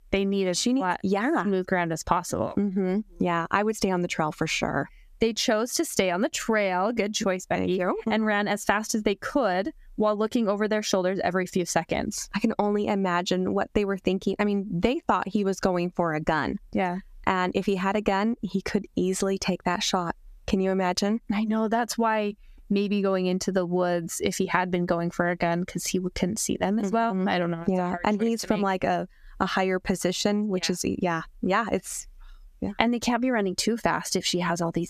they need as she need, yeah, smooth ground as possible. Mm-hmm. Yeah, I would stay on the trail for sure. They chose to stay on the trail, good choice by you, and ran as fast as they could while looking over their shoulders every few seconds. I can only imagine what they were thinking. I mean, they thought he was going for a gun. Yeah, and if he had a gun, he could easily take that shot. Can you imagine? I know that's why maybe going into the woods if he had been going for a gun because he couldn't see them as well mm-hmm. i don't know. It's yeah, and he's from make. like a, a higher position which yeah. is yeah yeah it's yeah. and they can't be running too fast if she has all